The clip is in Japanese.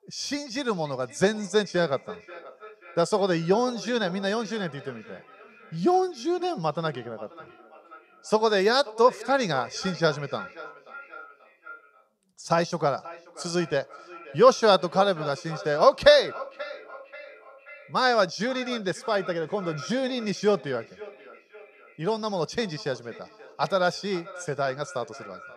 信じるものが全然違かったの。だからそこで40年、みんな40年って言ってみて、40年待たなきゃいけなかったの。そこでやっと2人が信じ始めたの最初から続いてヨシュアとカレブが信じて OK! 前は12人でスパイだけど今度は10人にしようっていうわけいろんなものをチェンジし始めた新しい世代がスタートするわけ